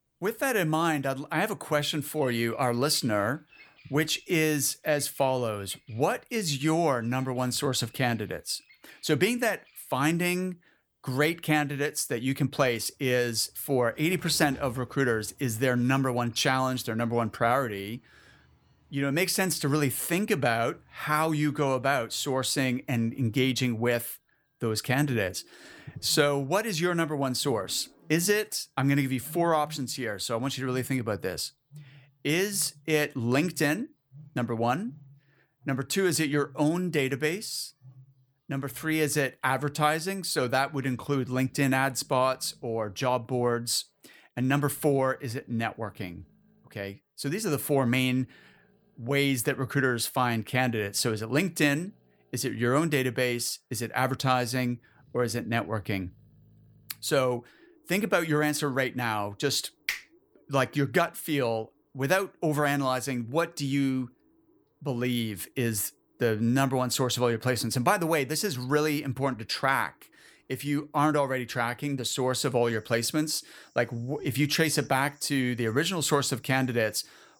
with that in mind, I have a question for you, our listener. Which is as follows. What is your number one source of candidates? So, being that finding great candidates that you can place is for 80% of recruiters, is their number one challenge, their number one priority. You know, it makes sense to really think about how you go about sourcing and engaging with those candidates. So, what is your number one source? Is it, I'm going to give you four options here. So, I want you to really think about this. Is it LinkedIn, number one? Number two, is it your own database? Number three, is it advertising? So that would include LinkedIn ad spots or job boards. And number four, is it networking? Okay, so these are the four main ways that recruiters find candidates. So is it LinkedIn? Is it your own database? Is it advertising? Or is it networking? So think about your answer right now, just like your gut feel without overanalyzing what do you believe is the number one source of all your placements and by the way this is really important to track if you aren't already tracking the source of all your placements like w- if you trace it back to the original source of candidates